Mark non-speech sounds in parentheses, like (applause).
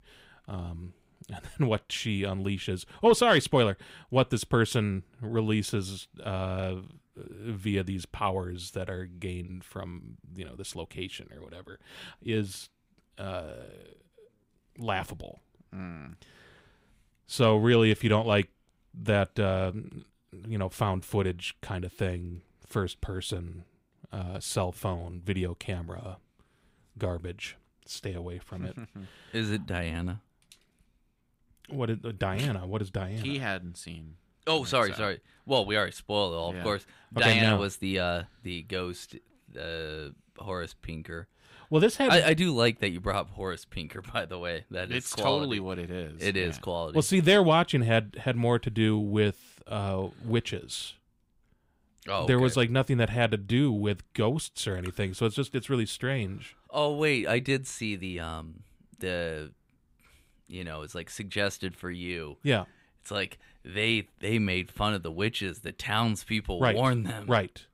um and then what she unleashes. Oh sorry, spoiler. What this person releases uh via these powers that are gained from, you know, this location or whatever is uh laughable. Mm so really if you don't like that uh, you know found footage kind of thing first person uh cell phone video camera garbage stay away from it (laughs) is it diana what is uh, diana what is diana he hadn't seen oh sorry, sorry sorry Well, we already spoiled it all yeah. of course okay, diana no. was the uh the ghost uh, horace pinker well this had I, I do like that you brought up horace pinker by the way that it's is totally what it is it is yeah. quality well see their watching had had more to do with uh witches oh, there okay. was like nothing that had to do with ghosts or anything so it's just it's really strange oh wait i did see the um the you know it's like suggested for you yeah it's like they they made fun of the witches the townspeople right. warned them right